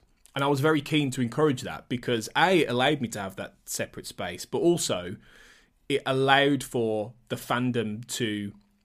And I was very keen to encourage that because a it allowed me to have that separate space, but also it allowed for the fandom to